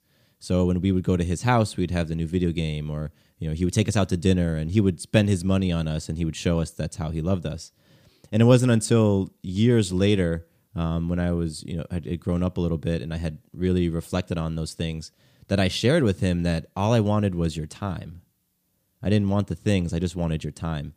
So when we would go to his house, we'd have the new video game or you know, he would take us out to dinner and he would spend his money on us and he would show us that's how he loved us and it wasn't until years later um, when i was you know I had grown up a little bit and i had really reflected on those things that i shared with him that all i wanted was your time i didn't want the things i just wanted your time